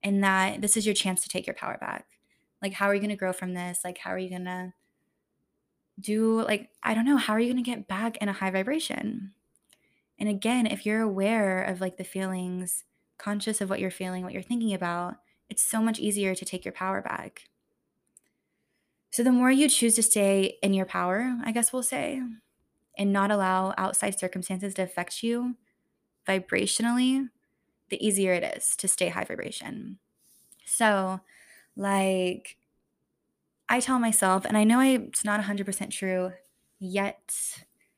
and that this is your chance to take your power back like how are you going to grow from this like how are you going to do like i don't know how are you going to get back in a high vibration and again if you're aware of like the feelings conscious of what you're feeling what you're thinking about it's so much easier to take your power back so the more you choose to stay in your power i guess we'll say and not allow outside circumstances to affect you vibrationally, the easier it is to stay high vibration. So, like, I tell myself, and I know it's not 100% true yet,